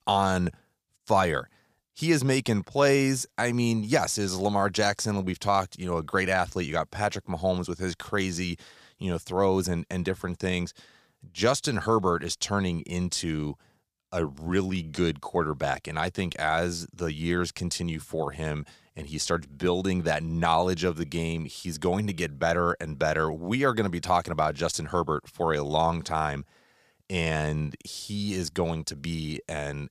on fire. He is making plays. I mean, yes, is Lamar Jackson, we've talked, you know, a great athlete. You got Patrick Mahomes with his crazy, you know, throws and and different things. Justin Herbert is turning into a really good quarterback. And I think as the years continue for him and he starts building that knowledge of the game, he's going to get better and better. We are going to be talking about Justin Herbert for a long time and he is going to be an,